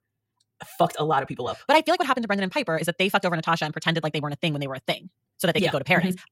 Fucked a lot of people up. But I feel like what happened to Brendan and Piper is that they fucked over Natasha and pretended like they weren't a thing when they were a thing so that they yeah. could go to paradise. Mm-hmm.